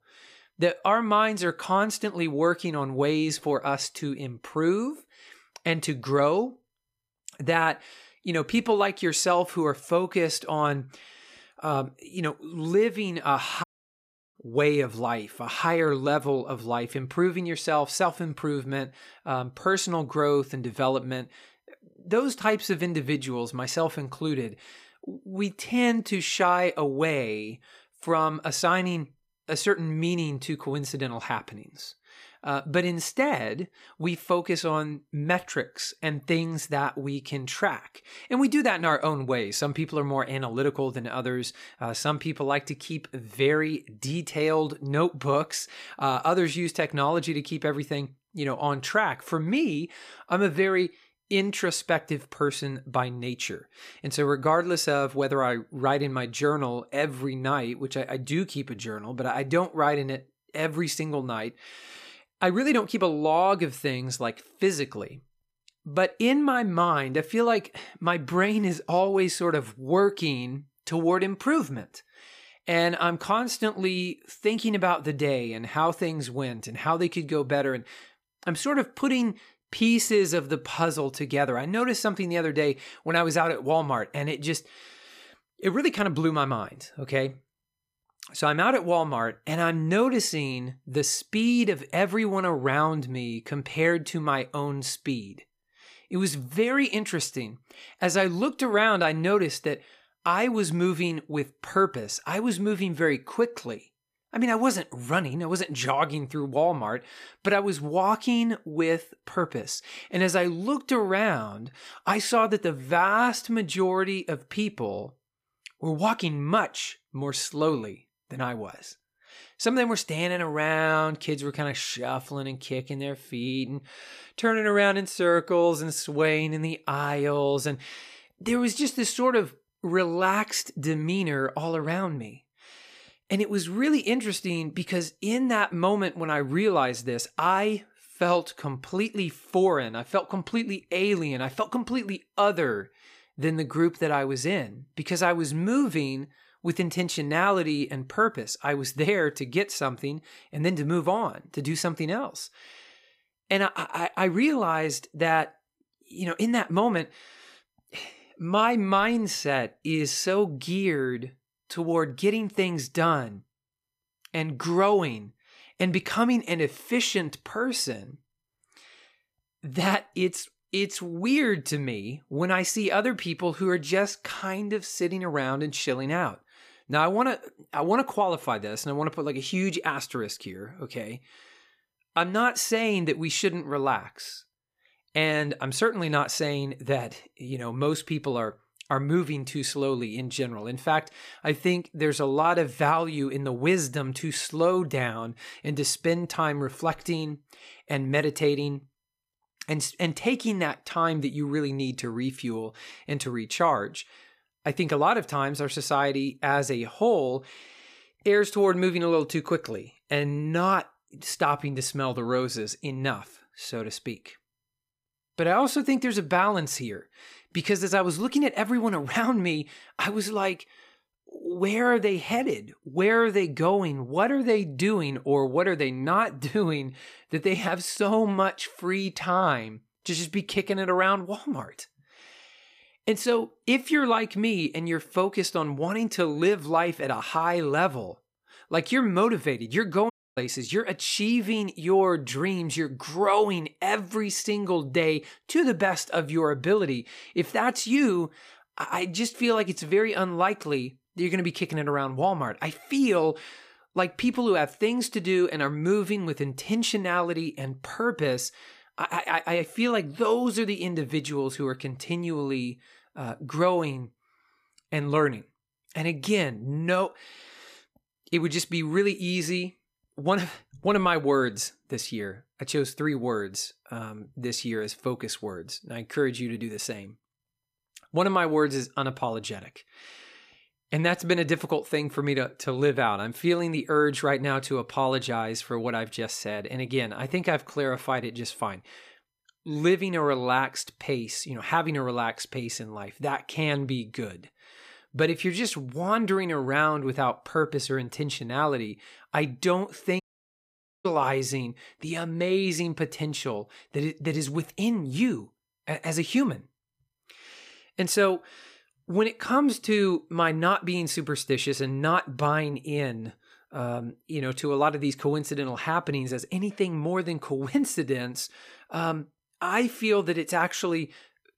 that our minds are constantly working on ways for us to improve and to grow, that, you know, people like yourself who are focused on um, you know living a higher way of life a higher level of life improving yourself self-improvement um, personal growth and development those types of individuals myself included we tend to shy away from assigning a certain meaning to coincidental happenings uh, but instead we focus on metrics and things that we can track and we do that in our own way some people are more analytical than others uh, some people like to keep very detailed notebooks uh, others use technology to keep everything you know on track for me i'm a very Introspective person by nature. And so, regardless of whether I write in my journal every night, which I I do keep a journal, but I don't write in it every single night, I really don't keep a log of things like physically. But in my mind, I feel like my brain is always sort of working toward improvement. And I'm constantly thinking about the day and how things went and how they could go better. And I'm sort of putting Pieces of the puzzle together. I noticed something the other day when I was out at Walmart and it just, it really kind of blew my mind. Okay. So I'm out at Walmart and I'm noticing the speed of everyone around me compared to my own speed. It was very interesting. As I looked around, I noticed that I was moving with purpose, I was moving very quickly. I mean, I wasn't running. I wasn't jogging through Walmart, but I was walking with purpose. And as I looked around, I saw that the vast majority of people were walking much more slowly than I was. Some of them were standing around. Kids were kind of shuffling and kicking their feet and turning around in circles and swaying in the aisles. And there was just this sort of relaxed demeanor all around me. And it was really interesting because in that moment when I realized this, I felt completely foreign. I felt completely alien. I felt completely other than the group that I was in because I was moving with intentionality and purpose. I was there to get something and then to move on to do something else. And I, I, I realized that, you know, in that moment, my mindset is so geared toward getting things done and growing and becoming an efficient person that it's it's weird to me when I see other people who are just kind of sitting around and chilling out now I want to I want to qualify this and I want to put like a huge asterisk here okay I'm not saying that we shouldn't relax and I'm certainly not saying that you know most people are are moving too slowly in general. In fact, I think there's a lot of value in the wisdom to slow down and to spend time reflecting and meditating and, and taking that time that you really need to refuel and to recharge. I think a lot of times our society as a whole errs toward moving a little too quickly and not stopping to smell the roses enough, so to speak. But I also think there's a balance here because as I was looking at everyone around me, I was like, where are they headed? Where are they going? What are they doing or what are they not doing that they have so much free time to just be kicking it around Walmart? And so if you're like me and you're focused on wanting to live life at a high level, like you're motivated, you're going places, you're achieving your dreams, you're growing every single day to the best of your ability. If that's you, I just feel like it's very unlikely that you're going to be kicking it around Walmart. I feel like people who have things to do and are moving with intentionality and purpose, I, I, I feel like those are the individuals who are continually uh, growing and learning. And again, no, it would just be really easy. One of one of my words this year, I chose three words um, this year as focus words. And I encourage you to do the same. One of my words is unapologetic. And that's been a difficult thing for me to, to live out. I'm feeling the urge right now to apologize for what I've just said. And again, I think I've clarified it just fine. Living a relaxed pace, you know, having a relaxed pace in life, that can be good. But if you're just wandering around without purpose or intentionality, I don't think utilizing the amazing potential that is within you as a human. And so when it comes to my not being superstitious and not buying in, um, you know, to a lot of these coincidental happenings as anything more than coincidence, um, I feel that it's actually